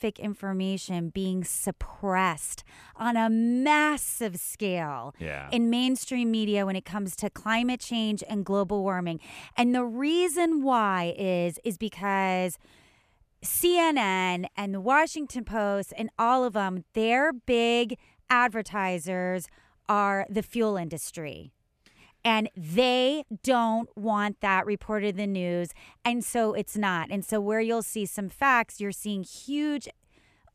information being suppressed on a massive scale yeah. in mainstream media when it comes to climate change and global warming and the reason why is is because CNN and the Washington Post and all of them their big advertisers are the fuel industry and they don't want that reported in the news and so it's not and so where you'll see some facts you're seeing huge